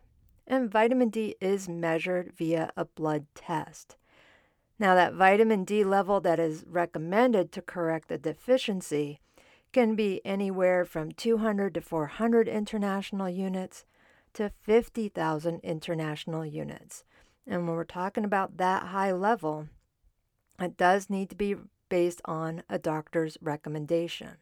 And vitamin D is measured via a blood test. Now, that vitamin D level that is recommended to correct a deficiency can be anywhere from 200 to 400 international units to 50,000 international units. And when we're talking about that high level, it does need to be based on a doctor's recommendation.